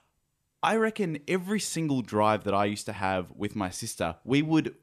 I reckon every single drive that I used to have with my sister, we would